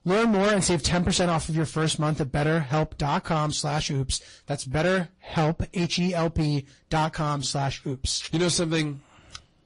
Learn more and save 10% off of your first month at betterhelp.com/oops. That's betterhelp h e l p .com/oops. You know something